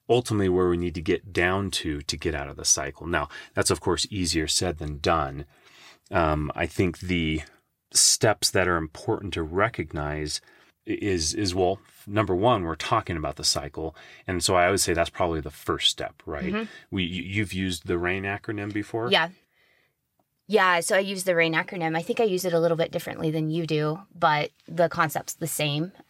ultimately where we need to get down to to get out of the cycle. Now, that's of course easier said than done. Um, I think the steps that are important to recognize, is is well number 1 we're talking about the cycle and so i always say that's probably the first step right mm-hmm. we you've used the rain acronym before yeah yeah so i use the rain acronym i think i use it a little bit differently than you do but the concept's the same